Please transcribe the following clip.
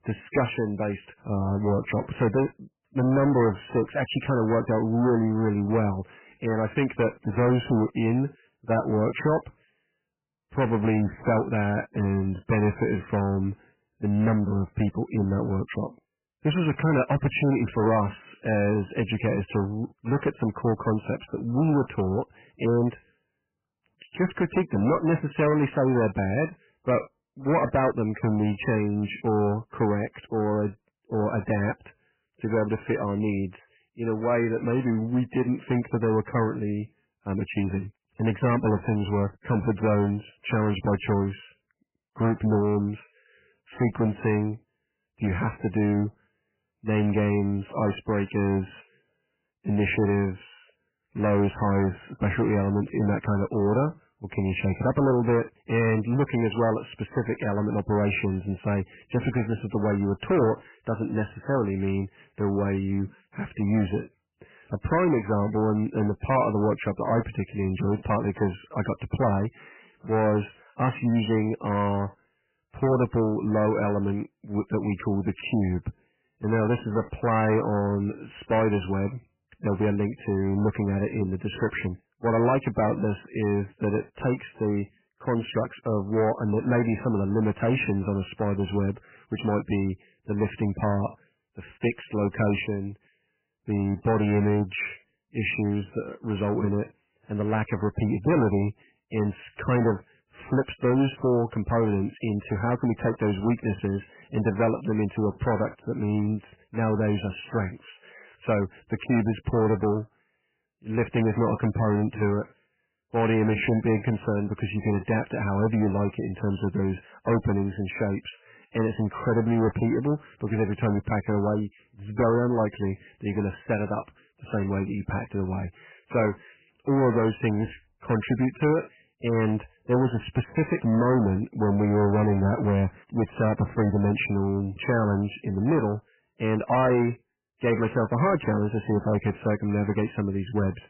discussion-based uh, workshop. So the, the number of six actually kind of worked out really really well, and I think that those who were in that workshop probably felt that and benefited from the number of people in that workshop. This was a kind of opportunity for us as educators to look at some core concepts that we were taught and just critique them, not necessarily say they're bad, but what about them can we change or correct or or adapt to be able to fit our needs in a way that maybe we didn't think that they were currently um, achieving. An example of things were comfort zones, challenge by choice, group norms, sequencing. Do you have to do name games, icebreakers, initiatives, lows, highs, specialty elements in that kind of order? Or can you shake it up a little bit? And looking as well at specific element operations and say, just because this is the way you were taught, doesn't necessarily mean the way you have to use it. A prime example, and, and a part of the workshop that I particularly enjoyed, partly because I got to play, was us using our portable low element w- that we call the cube. And now, this is a play on Spider's Web. There'll be a link to looking at it in the description. What I like about this is that it takes the constructs of what, and that maybe some of the limitations on a Spider's Web, which might be the lifting part, the fixed location, the body image issues that result in it and the lack of repeatability and kind of flips those four components into how can we take those weaknesses and develop them into a product that means now those are strengths so the cube is portable lifting is not a component to it Body image shouldn't be a concern because you can adapt it however you like it in terms of those openings and shapes. And it's incredibly repeatable because every time you pack it away, it's very unlikely that you're going to set it up the same way that you packed it away. So, all of those things contribute to it. And there was a specific moment when we were running that where we'd set up a three dimensional challenge in the middle. And I gave myself a hard challenge to see if I could circumnavigate some of these webs.